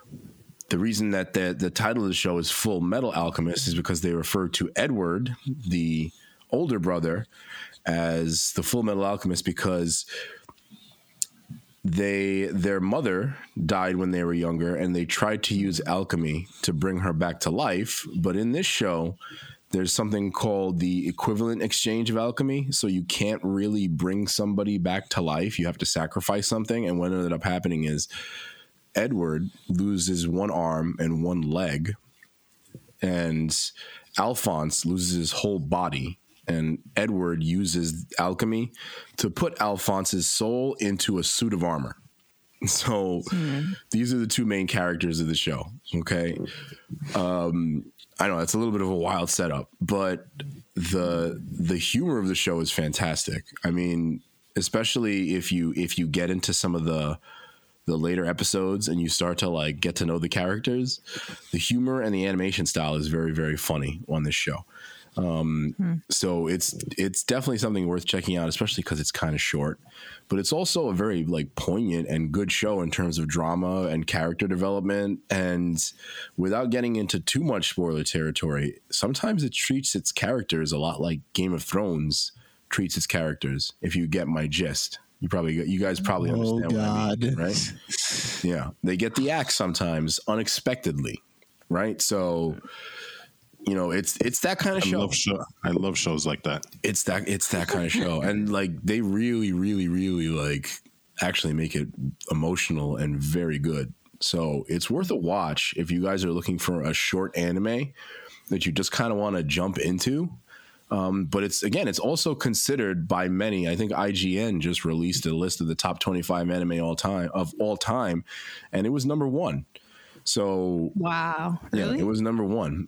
the reason that the the title of the show is full metal alchemist is because they refer to Edward the older brother as the full metal alchemist because they their mother Died when they were younger, and they tried to use alchemy to bring her back to life. But in this show, there's something called the equivalent exchange of alchemy. So you can't really bring somebody back to life, you have to sacrifice something. And what ended up happening is Edward loses one arm and one leg, and Alphonse loses his whole body. And Edward uses alchemy to put Alphonse's soul into a suit of armor. So, these are the two main characters of the show. Okay, um, I know It's a little bit of a wild setup, but the the humor of the show is fantastic. I mean, especially if you if you get into some of the the later episodes and you start to like get to know the characters, the humor and the animation style is very very funny on this show. Um, so it's it's definitely something worth checking out, especially because it's kind of short but it's also a very like poignant and good show in terms of drama and character development and without getting into too much spoiler territory sometimes it treats its characters a lot like game of thrones treats its characters if you get my gist you probably you guys probably oh understand God. what i mean right yeah they get the axe sometimes unexpectedly right so you know it's it's that kind of I show. show i love shows like that it's that, it's that kind of show and like they really really really like actually make it emotional and very good so it's worth a watch if you guys are looking for a short anime that you just kind of want to jump into um, but it's again it's also considered by many i think ign just released a list of the top 25 anime all time of all time and it was number one so, wow. Yeah, really? it was number 1.